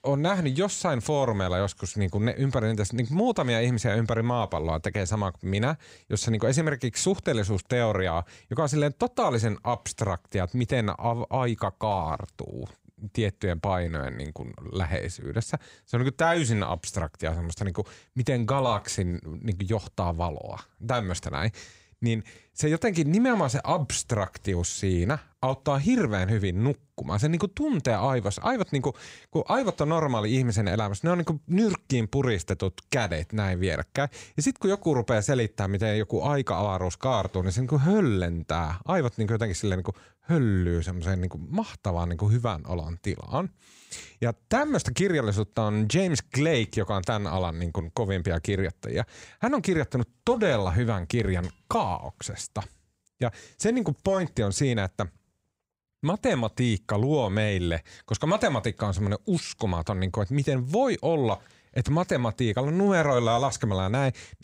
on nähnyt jossain foorumeilla joskus niin kuin ne ympärin, niin kuin muutamia ihmisiä ympäri maapalloa, tekee sama kuin minä, jossa niin kuin esimerkiksi suhteellisuusteoriaa, joka on silleen totaalisen abstraktia, että miten a- aika kaartuu tiettyjen painojen niin kuin läheisyydessä. Se on niin kuin täysin abstraktia, semmoista, niin kuin, miten galaksin niin kuin johtaa valoa, tämmöistä näin. Niin, se jotenkin nimenomaan se abstraktius siinä auttaa hirveän hyvin nukkumaan. Se niinku tuntee aivot, niin kuin, kun aivot. on normaali ihmisen elämässä, ne on niin nyrkkiin puristetut kädet näin vierekkäin. Ja sitten kun joku rupeaa selittämään, miten joku aika avaruus kaartuu, niin se niin kuin höllentää. Aivot niinku jotenkin sille niin höllyy semmoiseen niin mahtavaan niin hyvän olon tilaan. Ja tämmöistä kirjallisuutta on James Glake, joka on tämän alan niin kovimpia kirjoittajia. Hän on kirjoittanut todella hyvän kirjan kaauksesta. Ja se pointti on siinä, että matematiikka luo meille, koska matematiikka on semmoinen uskomaton, että miten voi olla, että matematiikalla, numeroilla ja laskemalla ja näin